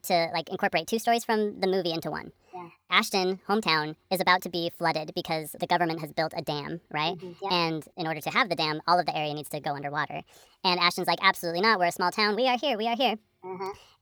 to like incorporate two stories from the movie into one yeah. ashton hometown is about to be flooded because the government has built a dam right mm-hmm. yep. and in order to have the dam all of the area needs to go underwater and ashton's like absolutely not we're a small town we are here we are here uh-huh.